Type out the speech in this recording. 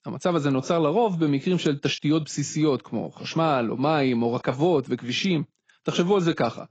המצב הזה נוצר לרוב במקרים של תשתיות בסיסיות כמו חשמל, או מים, או רכבות, וכבישים. תחשבו על זה ככה,